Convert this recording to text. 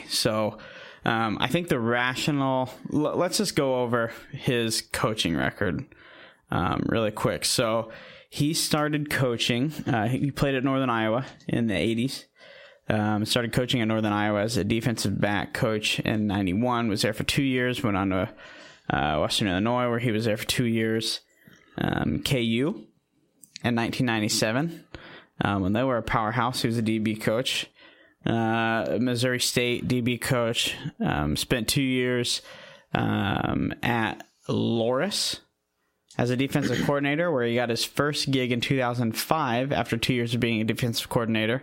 So um, I think the rational. L- let's just go over his coaching record um, really quick. So he started coaching. Uh, he played at Northern Iowa in the eighties. Um, started coaching at Northern Iowa as a defensive back coach in ninety one. Was there for two years. Went on to uh, Western Illinois, where he was there for two years. Um, KU. In 1997, um, when they were a powerhouse, he was a DB coach. Uh, Missouri State DB coach um, spent two years um, at Loris as a defensive coordinator, where he got his first gig in 2005 after two years of being a defensive coordinator.